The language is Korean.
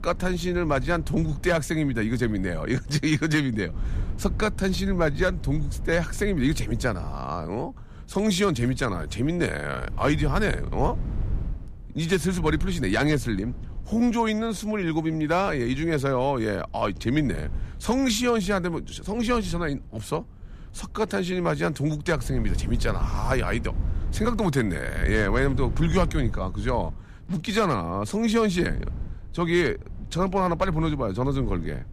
맞이한 동국대 학생입니다. 이거 재밌네요. 이거, 이거 재밌네요. 석가탄신을 맞이한 동국대 학생입니다. 이거 재밌잖아. 어 성시현 재밌잖아. 재밌네. 아이디어 하네. 어 이제 슬슬 머리 풀리시네. 양해슬님 홍조 있는 27입니다. 예, 이 중에서요. 예, 아 재밌네. 성시현 씨한테 뭐, 성시현 씨 전화, 인, 없어? 석가탄 신이맞지한 동국대학생입니다. 재밌잖아. 아이, 아이, 생각도 못했네. 예, 왜냐면 또 불교 학교니까. 그죠? 웃기잖아. 성시현 씨. 저기, 전화번호 하나 빨리 보내줘봐요. 전화 좀 걸게.